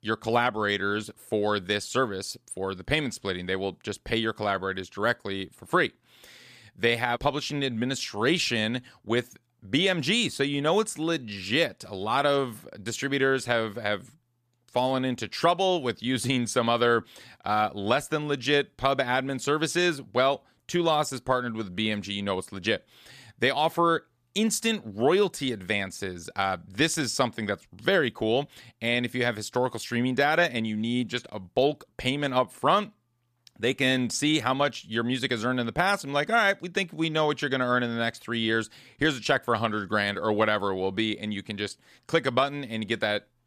your collaborators for this service for the payment splitting they will just pay your collaborators directly for free they have publishing administration with bmg so you know it's legit a lot of distributors have, have fallen into trouble with using some other uh, less than legit pub admin services well two losses partnered with bmg you know it's legit they offer Instant royalty advances. Uh, this is something that's very cool. And if you have historical streaming data and you need just a bulk payment up front, they can see how much your music has earned in the past. I'm like, all right, we think we know what you're going to earn in the next three years. Here's a check for 100 grand or whatever it will be. And you can just click a button and get that